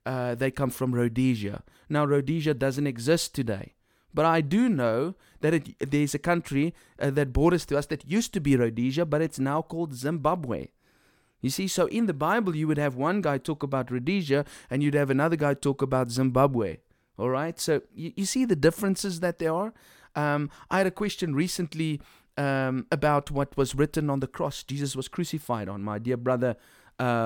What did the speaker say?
they come from Rhodesia now Rhodesia doesn't exist today but I do know that there is a country uh, that borders to us that used to be Rhodesia but it's now called Zimbabwe you see, so in the Bible, you would have one guy talk about Rhodesia and you'd have another guy talk about Zimbabwe. All right, so you, you see the differences that there are. Um, I had a question recently um, about what was written on the cross Jesus was crucified on. My dear brother